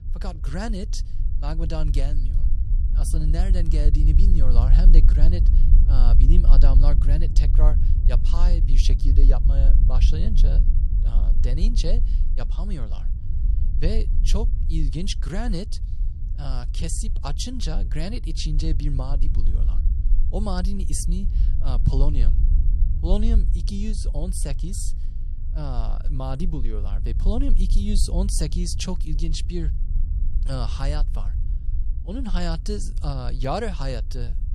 Fakat granit magmadan gelmiyor. Aslında nereden geldiğini bilmiyorlar. Hem de granit bilim adamlar granit tekrar yapay bir şekilde yapmaya başlayınca denince yapamıyorlar. Ve çok ilginç granit uh, kesip açınca granit içince bir madi buluyorlar. O madinin ismi uh, polonium. Polonium 218 uh, madi buluyorlar. Ve polonium 218 çok ilginç bir uh, hayat var. Onun hayatı uh, yarı hayatı